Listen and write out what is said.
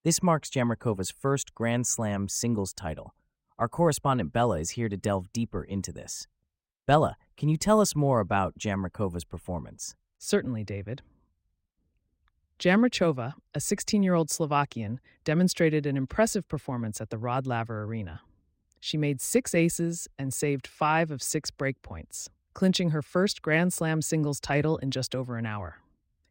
This marks Jamrakova's first Grand Slam singles title. Our correspondent Bella is here to delve deeper into this. Bella, can you tell us more about Jamrakova's performance? Certainly, David. Jamrachova, a 16-year-old Slovakian, demonstrated an impressive performance at the Rod Laver Arena. She made six aces and saved five of six break points, clinching her first Grand Slam singles title in just over an hour.